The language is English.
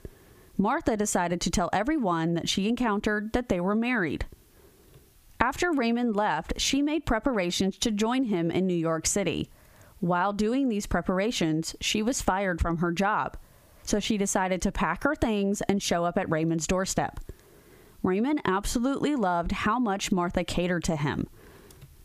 Martha decided to tell everyone that she encountered that they were married. After Raymond left, she made preparations to join him in New York City. While doing these preparations, she was fired from her job. So she decided to pack her things and show up at Raymond's doorstep. Raymond absolutely loved how much Martha catered to him.